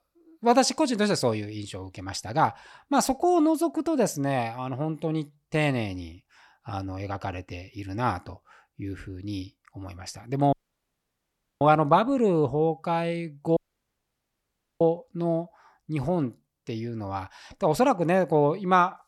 私個人としてはそういう印象を受けましたが、まあ、そこを除くとですね、あの本当に丁寧にあの描かれているなというふうに思いました。でもあのバブル崩壊後の日本っていうのはおそらくね、こう今